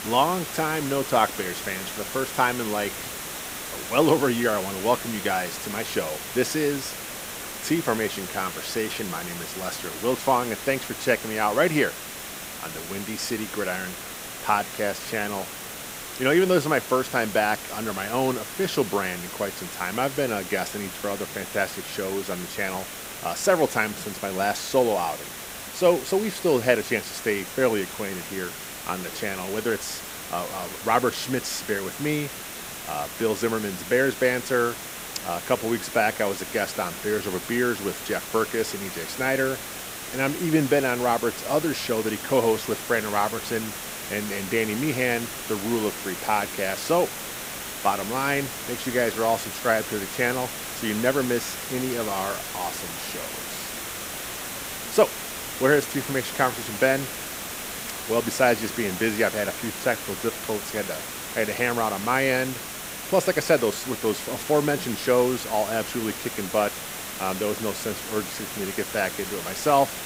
long time no talk bears fans for the first time in like well over a year i want to welcome you guys to my show this is t formation conversation my name is lester wiltfong and thanks for checking me out right here on the windy city gridiron podcast channel you know even though this is my first time back under my own official brand in quite some time i've been a guest in each for other fantastic shows on the channel uh, several times since my last solo outing so so we've still had a chance to stay fairly acquainted here on the channel whether it's uh, uh, robert schmidt's bear with me uh, bill zimmerman's bears banter uh, a couple weeks back i was a guest on bears over beers with jeff Burkus and ej snyder and I've even been on Robert's other show that he co hosts with Brandon Robertson and, and Danny Meehan, the Rule of Three podcast. So, bottom line, make sure you guys are all subscribed to the channel so you never miss any of our awesome shows. So, where has T formation conversation been? Well, besides just being busy, I've had a few technical difficulties. I had to, I had to hammer out on my end. Plus, like I said, those with those aforementioned shows all absolutely kicking butt. Um, there was no sense of urgency for me to get back into it myself.